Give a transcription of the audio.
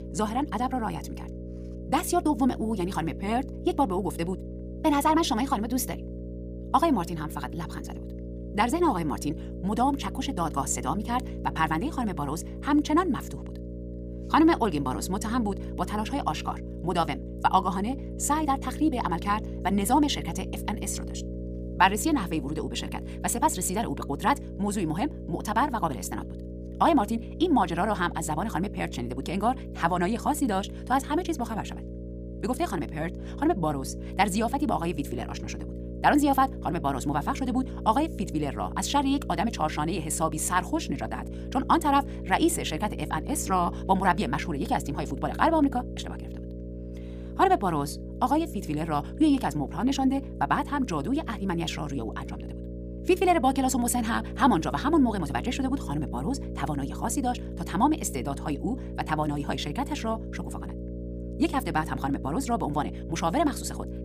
ظاهرا ادب را رعایت می کرد. دستیار دوم او یعنی خانم پرد یک بار به او گفته بود به نظر من شما این خانم دوست داریم آقای مارتین هم فقط لبخند زده بود در ذهن آقای مارتین مدام چکش دادگاه صدا می کرد و پرونده خانم باروز همچنان مفتوح بود خانم اولگین باروز متهم بود با تلاش های آشکار مداوم و آگاهانه سعی در تخریب عمل کرد و نظام شرکت FNS را داشت بررسی نحوه ورود او به شرکت و سپس رسیدن او به قدرت موضوعی مهم، معتبر و قابل استناد بود. آقای مارتین این ماجرا را هم از زبان خانم پرت شنیده بود که انگار توانایی خاصی داشت تا از همه چیز باخبر شود. به گفته خانم پرت، خانم باروس در زیافتی با آقای ویتفیلر آشنا شده بود در آن زیافت خانم باروز موفق شده بود آقای فیتویلر را از شریک آدم چارشانه حسابی سرخوش نجات دهد چون آن طرف رئیس شرکت FNS را با مربی مشهور یکی از تیم‌های فوتبال غرب آمریکا اشتباه گرفته بود. خانم باروز آقای فیتویلر را روی یکی از مبرها نشانده و بعد هم جادوی اهریمنیش را روی او انجام داده بود. فیتفیلر با کلاس و مسن هم همانجا و همان موقع متوجه شده بود خانم باروز توانایی خاصی داشت تا تمام استعدادهای او و توانایی های شرکتش را شکوفا کند. یک هفته بعد هم خانم باروز را به عنوان مشاور مخصوص خود